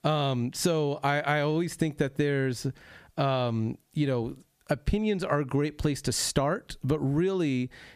mm-hmm. um, so I, I always think that there's um, you know opinions are a great place to start but really